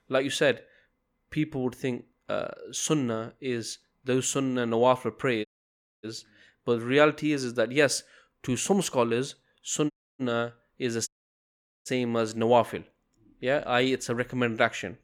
like you said, people would think uh, Sunnah is those Sunnah nawafil prayers, but the reality is is that yes, to some scholars, Sunnah is the same as nawafil, yeah, i.e., it's a recommended action.